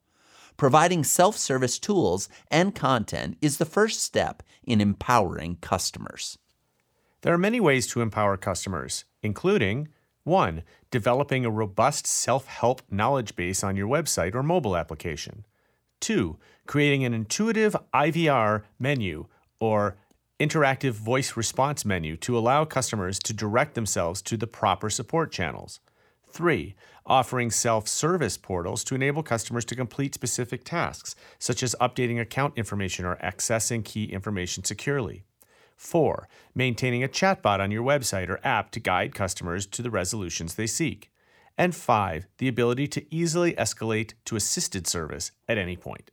Providing self service tools and content is the first step in empowering customers. There are many ways to empower customers, including 1. Developing a robust self help knowledge base on your website or mobile application, 2. Creating an intuitive IVR menu. Or interactive voice response menu to allow customers to direct themselves to the proper support channels. Three, offering self service portals to enable customers to complete specific tasks, such as updating account information or accessing key information securely. Four, maintaining a chatbot on your website or app to guide customers to the resolutions they seek. And five, the ability to easily escalate to assisted service at any point.